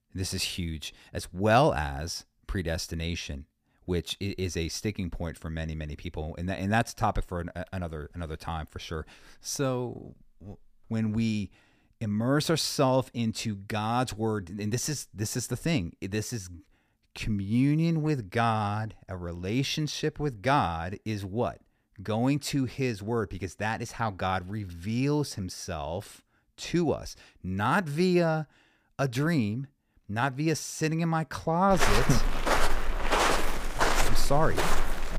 this is huge as well as, predestination which is a sticking point for many many people and that, and that's a topic for an, another another time for sure so when we immerse ourselves into God's word and this is this is the thing this is communion with God a relationship with God is what going to his word because that is how God reveals himself to us not via a dream not via sitting in my closet I'm sorry.